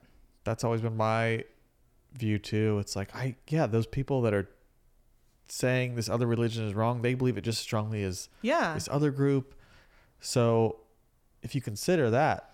that's always been my view, too. It's like, I, yeah, those people that are saying this other religion is wrong, they believe it just as strongly as, yeah, this other group. So if you consider that,